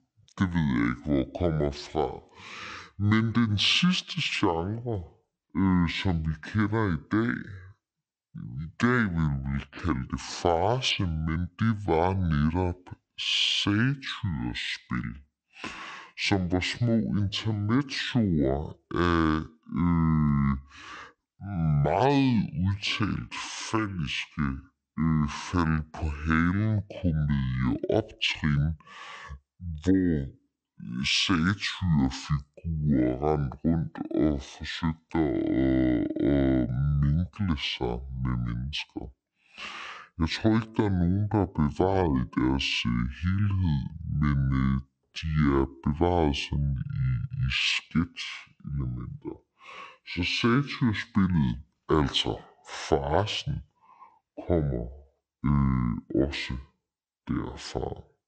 det ved jeg ikke, hvor det kommer fra. Men den sidste genre, øh, som vi kender i dag, i dag vil vi kalde det farse, men det var netop satyrspil, som var små intermezzoer af øh, meget udtalt falske øh, fald på halen komedie optrin, hvor satyrfigurer rendte rundt og forsøgte at, at minkle sig med mennesker. Jeg tror ikke, der er nogen, der er bevaret i deres øh, helhed, men øh, de er bevaret sådan i, i sketch-elementer. Så satyrspillet, altså farsen, kommer øh, også derfra. Øh.